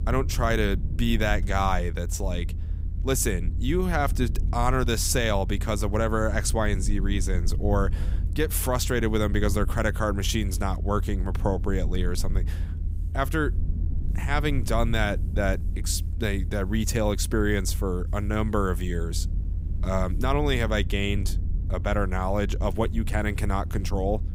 I don't try to be that guy that's like, "Listen, you have to honor this sale because of whatever X, Y, and Z reasons," or get frustrated with them because their credit card machine's not working appropriately or something. After having done that that ex- the, that retail experience for a number of years, um, not only have I gained a better knowledge of what you can and cannot control